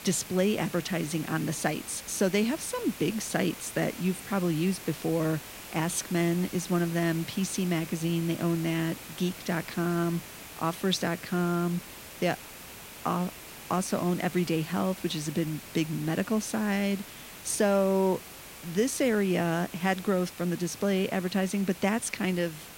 display advertising on the sites. So they have some big sites that you've probably used before. AskMen is one of them, PC Magazine, they own that, Geek.com, Offers.com. They also own Everyday Health, which is a big medical side. So this area had growth from the display advertising but that's kind of